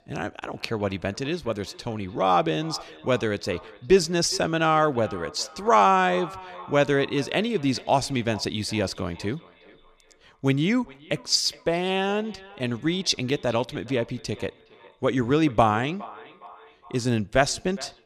and I, I don't care what event it is, whether it's Tony Robbins, whether it's a business seminar, whether it's Thrive, whether it is any of these awesome events that you see us going to. When you expand and reach and get that ultimate VIP ticket, what you're really buying is an investment